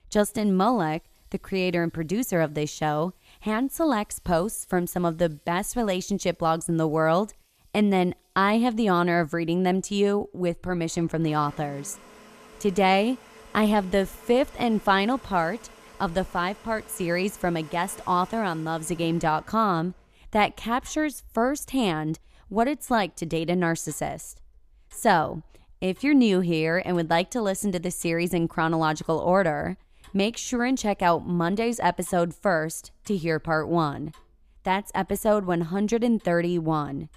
Justin Mullik. The creator and producer of this show hand selects posts from some of the best relationship blogs in the world, and then I have the honor of reading them to you with permission from the authors. Today, I have the fifth and final part of the five part series from a guest author on lovesagame.com that captures firsthand what it's like to date a narcissist. So, if you're new here and would like to listen to the series in chronological order, Make sure and check out Monday's episode first to hear part one. That's episode 131.